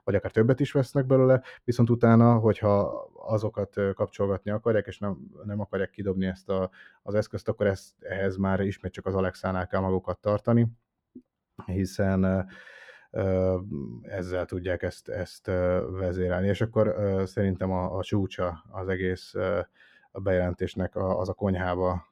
vagy akár többet is vesznek belőle, viszont utána, hogyha azokat kapcsolgatni akarják, és nem, nem akarják kidobni ezt a, az eszközt, akkor ezt, ehhez már ismét csak az Alexánál kell magukat tartani, hiszen ezzel tudják ezt, ezt vezérelni. És akkor szerintem a, a csúcsa az egész a bejelentésnek az a konyhába